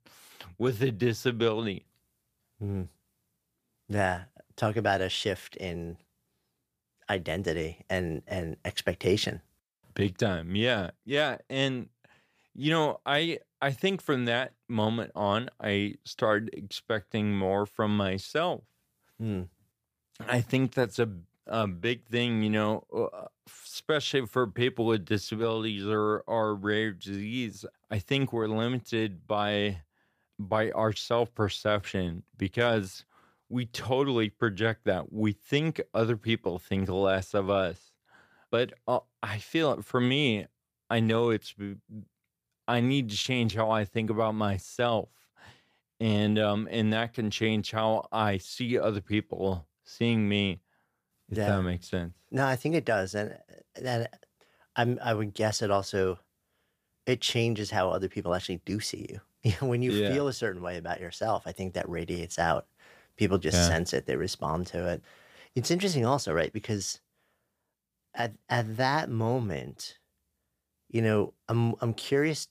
with a disability mm. yeah talk about a shift in identity and and expectation big time yeah yeah and you know i I think from that moment on, I started expecting more from myself. Hmm. I think that's a, a big thing, you know, especially for people with disabilities or, or rare disease. I think we're limited by, by our self-perception because we totally project that. We think other people think less of us. But uh, I feel, for me, I know it's... I need to change how I think about myself, and um, and that can change how I see other people seeing me. If yeah. that makes sense? No, I think it does, and that I I would guess it also it changes how other people actually do see you. when you yeah. feel a certain way about yourself, I think that radiates out. People just yeah. sense it; they respond to it. It's interesting, also, right? Because at, at that moment, you know, I'm I'm curious